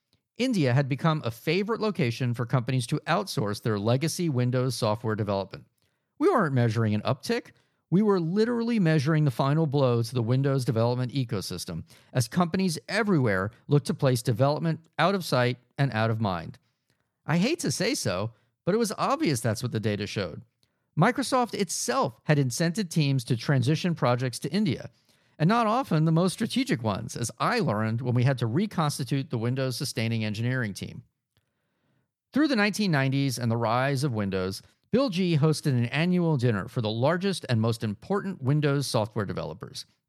India had become a favorite location for companies to outsource their legacy Windows software development. We weren't measuring an uptick. We were literally measuring the final blow to the Windows development ecosystem as companies everywhere looked to place development out of sight and out of mind. I hate to say so, but it was obvious that's what the data showed. Microsoft itself had incented teams to transition projects to India, and not often the most strategic ones, as I learned when we had to reconstitute the Windows sustaining engineering team through the 1990s and the rise of Windows. Bill G hosted an annual dinner for the largest and most important Windows software developers,